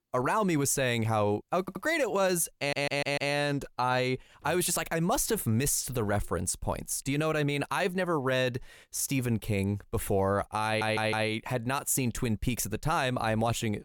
around me was saying how, how great it was. And I I was just like, I must have missed the reference points. Do you know what I mean? I've never read Stephen King before. I had not seen Twin Peaks at the time. I am watching